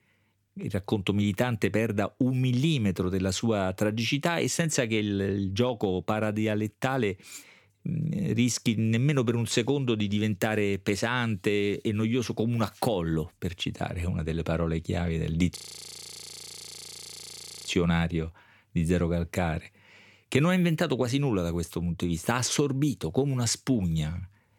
il racconto militante perda un millimetro della sua tragicità e senza che il, il gioco paradialettale rischi nemmeno per un secondo di diventare pesante e noioso come un accollo, per citare una delle parole chiave del dizionario di Zero Calcare, che non ha inventato quasi nulla da questo punto di vista, ha assorbito come una spugna